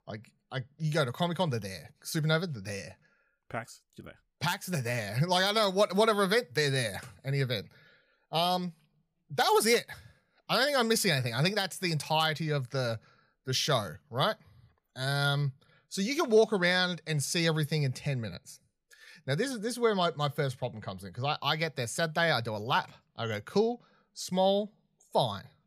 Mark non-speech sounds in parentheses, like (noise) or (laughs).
Like, like you go to Comic Con, they're there. Supernova, they're there. Packs, they're there. Packs, they're there. (laughs) Like I know what whatever event, they're there. Any event. Um, that was it. I don't think I'm missing anything. I think that's the entirety of the the show, right? Um, so you can walk around and see everything in ten minutes. Now this is this is where my, my first problem comes in because I, I get there Saturday. I do a lap. I go cool, small, fine.